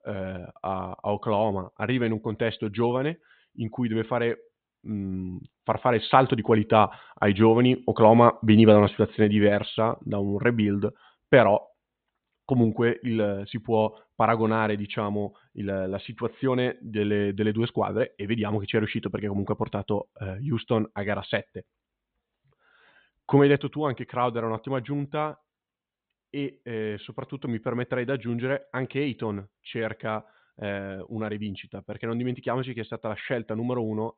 eh, a, a Oklahoma. Arriva in un contesto giovane in cui deve fare il far salto di qualità ai giovani. Oklahoma veniva da una situazione diversa da un rebuild, però. Comunque il, si può paragonare diciamo, il, la situazione delle, delle due squadre e vediamo che ci è riuscito perché comunque ha portato eh, Houston a gara 7. Come hai detto tu, anche Crowder è un'ottima aggiunta e eh, soprattutto mi permetterei di aggiungere anche Eaton cerca eh, una revincita perché non dimentichiamoci che è stata la scelta numero uno